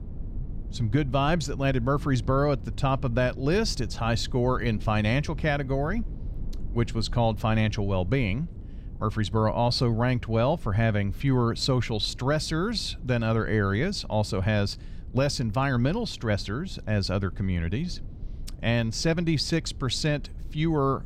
Some good vibes that landed Murfreesboro at the top of that list. Its high score in financial category, which was called financial well-being murfreesboro also ranked well for having fewer social stressors than other areas also has less environmental stressors as other communities and 76% fewer